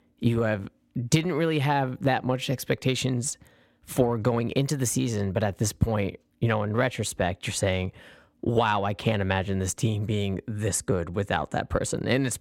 you have didn't really have that much expectations for going into the season, but at this point, you know, in retrospect, you're saying, wow, I can't imagine this team being this good without that person. And it's